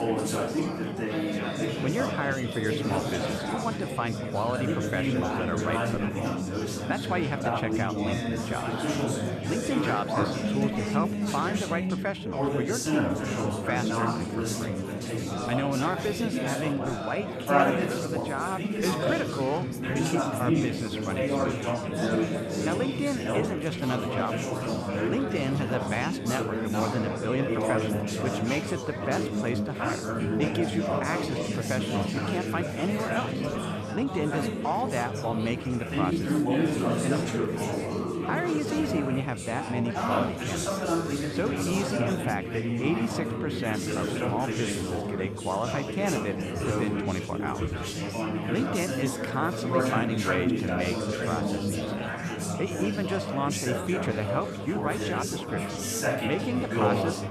When you're hiring for your small business, you want to find quality professionals that are right for the role. That's why you have to check out LinkedIn Jobs. LinkedIn Jobs has the tools to help find the right professionals for your team faster and for free. I know in our business, having the right candidates for the job is critical to keep our business running smoothly. Now, LinkedIn isn't just another job board. LinkedIn has a vast network of more than a billion professionals, which makes it the best place to hire. It gives you access to professionals you can't find anywhere else. LinkedIn does all that while making the process easy and intuitive. Hiring is easy when you have that many quality candidates. So easy, in fact, that 86% of small businesses get a qualified candidate within 24 hours. LinkedIn is constantly finding ways to make the process easier. They even just launched a feature that helps you write job descriptions, making the process